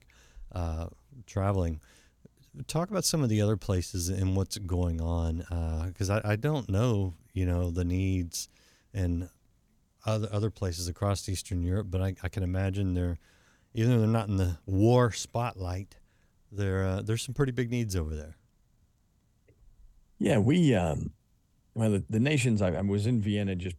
uh, traveling. Talk about some of the other places and what's going on. Uh, because I, I don't know, you know, the needs in other other places across Eastern Europe, but I, I can imagine they're, even though they're not in the war spotlight, they're, uh, there's some pretty big needs over there. Yeah. We, um, well, the, the nations. I was in Vienna just